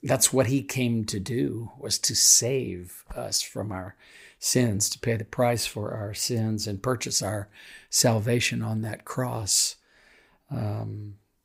that's what he came to do was to save us from our sins to pay the price for our sins and purchase our salvation on that cross um,